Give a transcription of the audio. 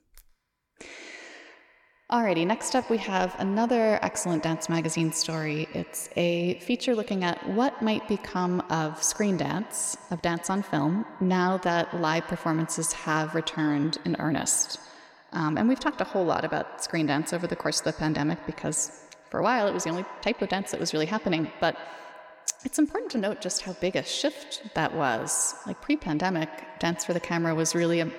alrighty next up we have another excellent dance magazine story it's a feature looking at what might become of screen dance of dance on film now that live performances have returned in earnest um, and we've talked a whole lot about screen dance over the course of the pandemic because for a while it was the only type of dance that was really happening but it's important to note just how big a shift that was. Like pre-pandemic dance for the camera was really a,